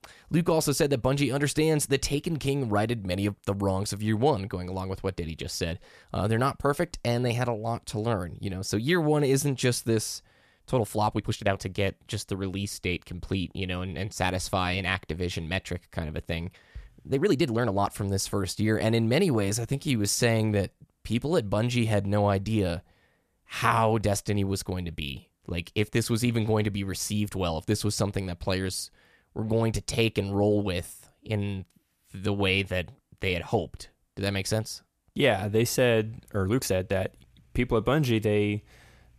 Luke also said that Bungie understands the Taken King righted many of the wrongs of year one, going along with what Diddy just said. Uh, they're not perfect, and they had a lot to learn, you know, so year one isn't just this. Total flop. We pushed it out to get just the release date complete, you know, and, and satisfy an Activision metric kind of a thing. They really did learn a lot from this first year. And in many ways, I think he was saying that people at Bungie had no idea how Destiny was going to be. Like, if this was even going to be received well, if this was something that players were going to take and roll with in the way that they had hoped. Does that make sense? Yeah. They said, or Luke said, that people at Bungie, they.